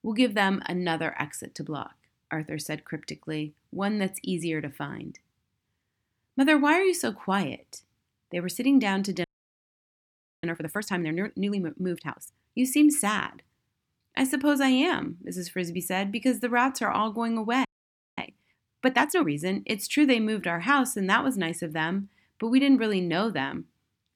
We'll give them another exit to block, Arthur said cryptically, one that's easier to find. Mother, why are you so quiet? They were sitting down to dinner for the first time in their new, newly mo- moved house. You seem sad. I suppose I am, Mrs. Frisby said, because the rats are all going away. But that's no reason. It's true they moved our house, and that was nice of them. But we didn't really know them.